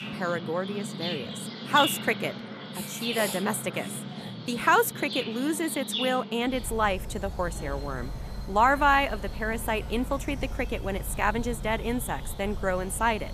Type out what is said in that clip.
Paragordius varius, house cricket, Achida domesticus. The house cricket loses its will and its life to the horsehair worm. Larvae of the parasite infiltrate the cricket when it scavenges dead insects, then grow inside